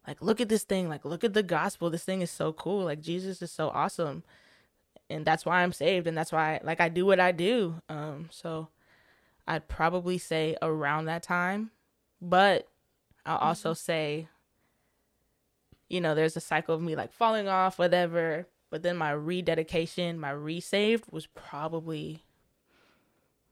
like, look at this thing. Like, look at the gospel. This thing is so cool. Like, Jesus is so awesome. And that's why I'm saved. And that's why, I, like, I do what I do. Um, so I'd probably say around that time, but I'll also say you know there's a cycle of me like falling off whatever but then my rededication my resaved was probably